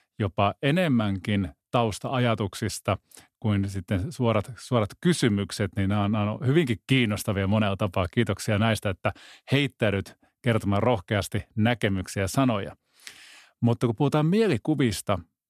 jopa enemmänkin taustaajatuksista kuin sitten suorat, suorat kysymykset, niin nämä on, nämä on, hyvinkin kiinnostavia monella tapaa. Kiitoksia näistä, että heittänyt kertomaan rohkeasti näkemyksiä ja sanoja. Mutta kun puhutaan mielikuvista,